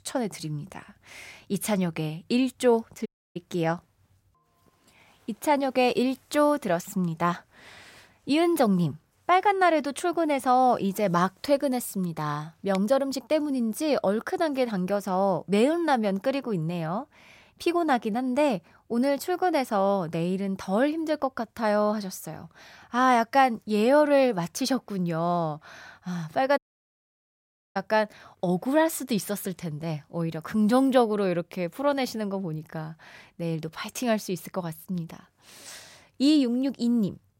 드립니다. 이찬혁의 1조 들려 드릴게요. 이찬혁의 1조 들었습니다. 이은정님. 빨간 날에도 출근해서 이제 막 퇴근했습니다. 명절 음식 때문인지 얼큰한 게 당겨서 매운 라면 끓이고 있네요. 피곤하긴 한데 오늘 출근해서 내일은 덜 힘들 것 같아요 하셨어요. 아, 약간 예열을 마치셨군요. 아 빨간 약간 억울할 수도 있었을 텐데 오히려 긍정적으로 이렇게 풀어내시는 거 보니까 내일도 파이팅 할수 있을 것 같습니다. 이6 6 2님